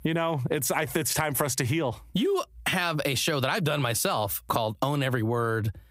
You know, it's I, it's time for us to heal. You have a show that I've done myself called Own Every Word,